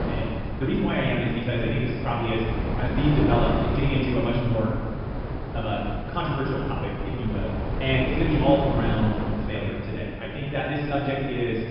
And the reason why I am is because I think this is probably as as these develop, it's getting into a much more of a Controversial topic, if you will, and it's going to be all around failure today. I think that this subject is